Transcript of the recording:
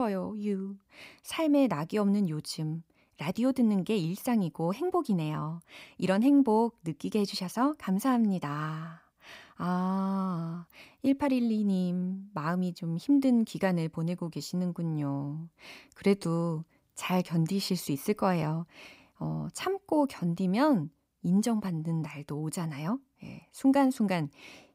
유. 삶에 낙이 없는 요즘. 라디오 듣는 게 일상이고 행복이네요. 이런 행복 느끼게 해 주셔서 감사합니다. 아 1812님, 마음이 좀 힘든 기간을 보내고 계시는군요. 그래도 잘 견디실 수 있을 거예요. 어, 참고 견디면 인정받는 날도 오잖아요. 예, 순간순간